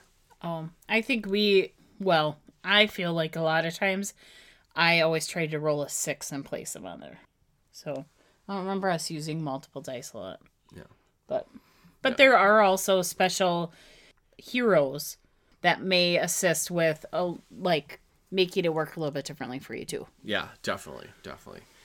um I think we well I feel like a lot of times I always try to roll a six in place them on there so I don't remember us using multiple dice a lot yeah but but yeah. there are also special heroes that may assist with a, like make you to work a little bit differently for you too. Yeah, definitely, definitely.